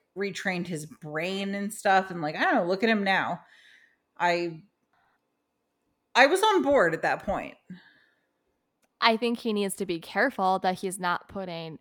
retrained his brain and stuff and like i don't know look at him now i i was on board at that point i think he needs to be careful that he's not putting